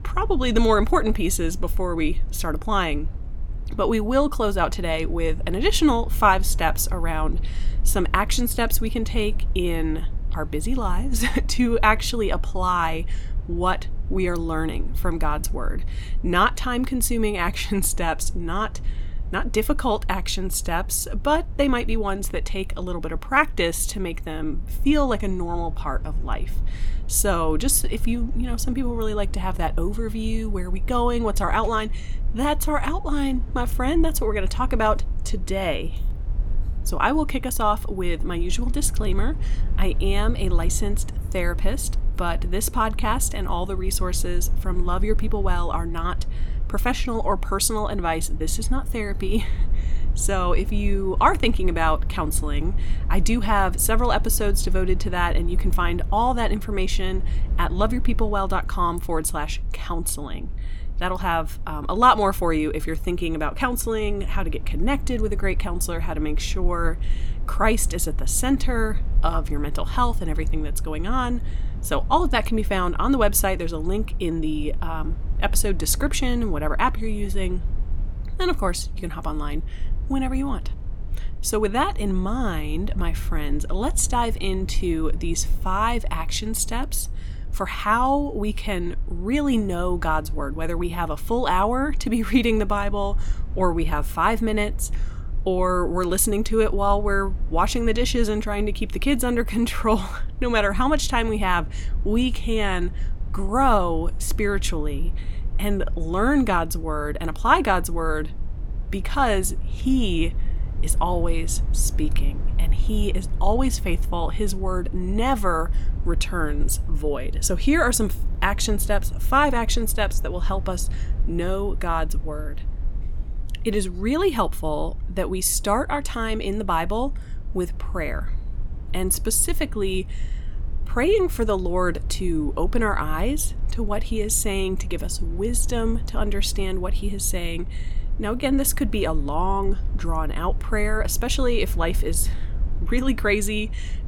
probably the more important pieces before we start applying. But we will close out today with an additional five steps around some action steps we can take in our busy lives to actually apply what we are learning from God's Word. Not time consuming action steps, not not difficult action steps, but they might be ones that take a little bit of practice to make them feel like a normal part of life. So, just if you, you know, some people really like to have that overview where are we going? What's our outline? That's our outline, my friend. That's what we're going to talk about today. So, I will kick us off with my usual disclaimer I am a licensed therapist, but this podcast and all the resources from Love Your People Well are not. Professional or personal advice, this is not therapy. So, if you are thinking about counseling, I do have several episodes devoted to that, and you can find all that information at loveyourpeoplewell.com forward slash counseling. That'll have um, a lot more for you if you're thinking about counseling, how to get connected with a great counselor, how to make sure Christ is at the center of your mental health and everything that's going on. So, all of that can be found on the website. There's a link in the Episode description, whatever app you're using. And of course, you can hop online whenever you want. So, with that in mind, my friends, let's dive into these five action steps for how we can really know God's Word. Whether we have a full hour to be reading the Bible, or we have five minutes, or we're listening to it while we're washing the dishes and trying to keep the kids under control, no matter how much time we have, we can. Grow spiritually and learn God's Word and apply God's Word because He is always speaking and He is always faithful. His Word never returns void. So, here are some action steps five action steps that will help us know God's Word. It is really helpful that we start our time in the Bible with prayer and specifically. Praying for the Lord to open our eyes to what He is saying, to give us wisdom to understand what He is saying. Now, again, this could be a long, drawn out prayer, especially if life is really crazy.